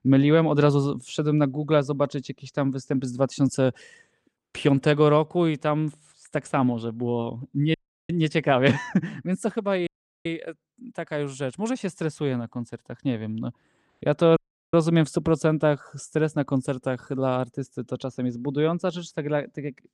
myliłem. Od razu z- wszedłem na Google zobaczyć jakieś tam występy z 2005 roku i tam w- tak samo, że było nie- nieciekawie. Więc to chyba jej e, taka już rzecz. Może się stresuje na koncertach, nie wiem. No. Ja to rozumiem w 100%. Stres na koncertach dla artysty to czasem jest budująca rzecz, tak, dla, tak jak